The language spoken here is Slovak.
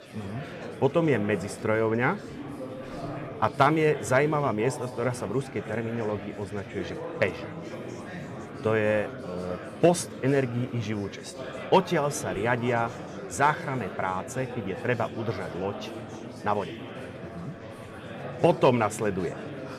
Uh-huh. Potom je medzistrojovňa a tam je zajímavá miestnosť, ktorá sa v ruskej terminológii označuje, že PEŽ. Uh-huh. To je uh, post energii i živúčasti. Oteľ sa riadia záchranné práce, keď je treba udržať loď na vode. Uh-huh. Potom nasleduje